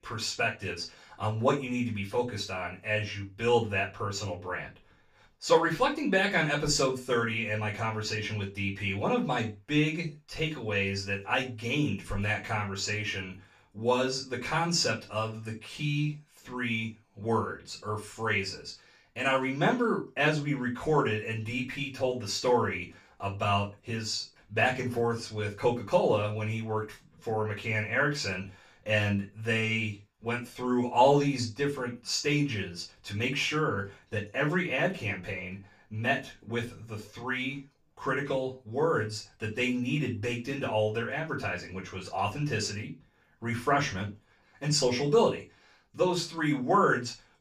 perspectives on what you need to be focused on as you build that personal brand. So, reflecting back on episode 30 and my conversation with DP, one of my big takeaways that I gained from that conversation was the concept of the key three. Words or phrases. And I remember as we recorded, and DP told the story about his back and forths with Coca Cola when he worked for McCann Erickson. And they went through all these different stages to make sure that every ad campaign met with the three critical words that they needed baked into all their advertising, which was authenticity, refreshment, and socialability. Those three words